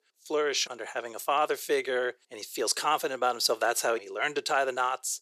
flourish under having a father figure and he feels confident about himself that's how he learned to tie the knots